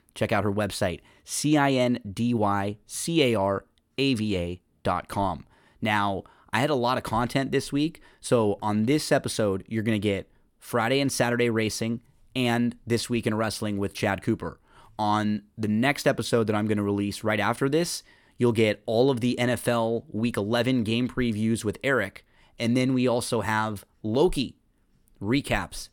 Check out her website, C I N D Y C A R A V A dot com. Now, I had a lot of content this week. So, on this episode, you're going to get Friday and Saturday racing and this week in wrestling with Chad Cooper. On the next episode that I'm going to release right after this, you'll get all of the NFL week 11 game previews with Eric. And then we also have Loki recaps,